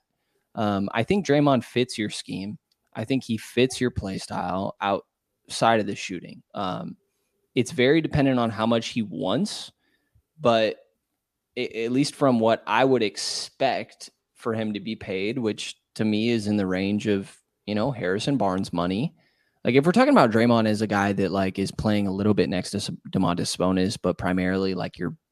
Um, I think Draymond fits your scheme. I think he fits your play style outside of the shooting. Um, it's very dependent on how much he wants. But at least from what I would expect for him to be paid, which to me is in the range of you know Harrison Barnes' money, like if we're talking about Draymond as a guy that like is playing a little bit next to Demondis Bonas, but primarily like your